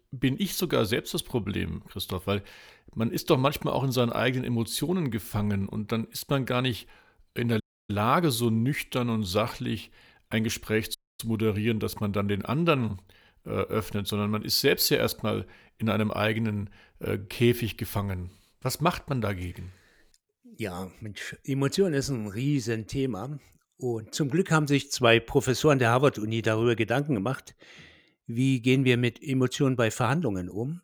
bin ich sogar selbst das Problem, Christoph, weil man ist doch manchmal auch in seinen eigenen Emotionen gefangen und dann ist man gar nicht in der Lage, so nüchtern und sachlich ein Gespräch zu moderieren, dass man dann den anderen äh, öffnet, sondern man ist selbst ja erstmal in einem eigenen äh, Käfig gefangen. Was macht man dagegen? Ja, Emotionen ist ein Riesenthema. Und zum Glück haben sich zwei Professoren der Harvard-Uni darüber Gedanken gemacht, wie gehen wir mit Emotionen bei Verhandlungen um.